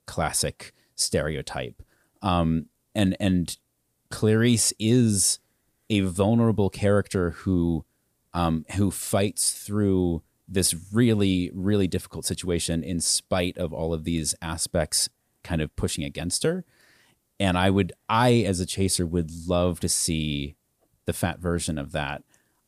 classic stereotype um, and and clarice is a vulnerable character who um, who fights through this really really difficult situation in spite of all of these aspects kind of pushing against her and i would i as a chaser would love to see the fat version of that.